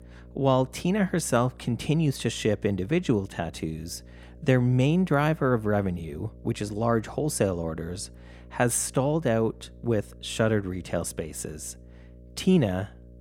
While Tina herself continues to ship individual tattoos, their main driver of revenue, which is large wholesale orders, has stalled out with shuttered retail spaces. Tina,